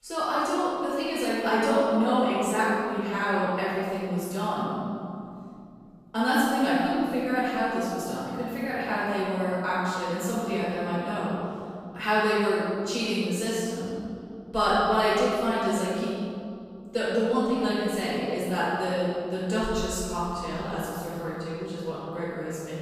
So I don't the thing is I, I don't know exactly how everything was done. And that's the thing I couldn't figure out how this was done. I couldn't figure out how they were actually and somebody out there might know how they were cheating the system but what i did find is like he the the one thing that i can say is that the the duchess cocktail as it's referred to which is what gregory's